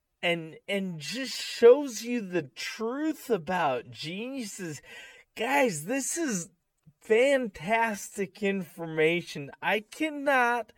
and, and just shows you the truth about geniuses. Guys, this is fantastic information. I cannot